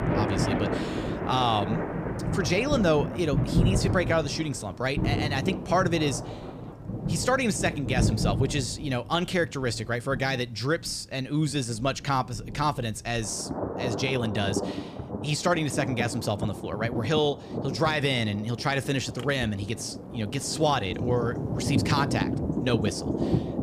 obviously. But um, for Jalen, though, you know he needs to break out of the shooting slump, right? And, and I think part of it is he's starting to second guess himself, which is you know uncharacteristic, right, for a guy that drips and oozes as much comp- confidence as as Jalen does. He's starting to second guess himself on the floor, right, where he'll he'll drive in and he'll try to finish at the rim and he gets you know gets swatted or receives contact, no whistle